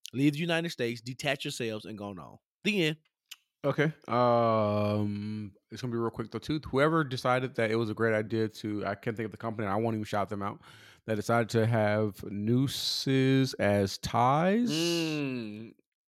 leave the United States, detach yourselves, and go on. The end. Okay. Um It's going to be real quick, though, Tooth. Whoever decided that it was a great idea to, I can't think of the company, and I won't even shout them out, They decided to have nooses as ties. Mm.